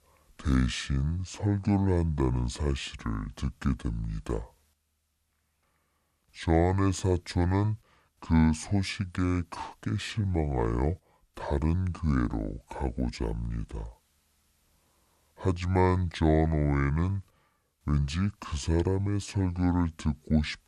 대신 설교를 한다는 사실을 듣게 됩니다. 저한의 사촌은 그 소식에 크게 실망하여 다른 교회로 가고자 합니다. 하지만 저한 오해는 왠지 그 사람의 설교를 듣고